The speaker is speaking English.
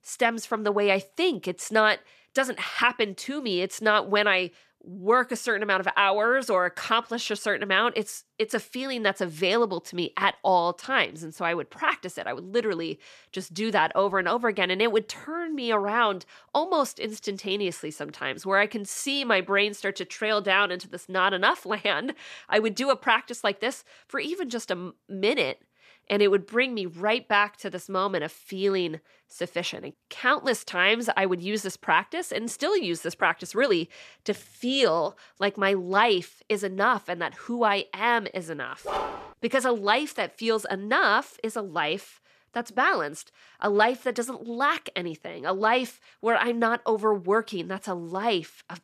stems from the way i think it's not it doesn't happen to me it's not when i work a certain amount of hours or accomplish a certain amount it's it's a feeling that's available to me at all times and so I would practice it I would literally just do that over and over again and it would turn me around almost instantaneously sometimes where I can see my brain start to trail down into this not enough land I would do a practice like this for even just a minute and it would bring me right back to this moment of feeling sufficient. And countless times I would use this practice and still use this practice, really, to feel like my life is enough and that who I am is enough. Because a life that feels enough is a life that's balanced, a life that doesn't lack anything, a life where I'm not overworking, that's a life of